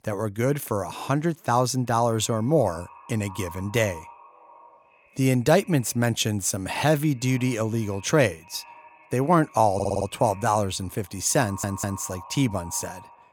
that were good for $100,000 or more in a given day. The indictments mentioned some heavy duty illegal trades. They weren't all $12.50, like T bun said.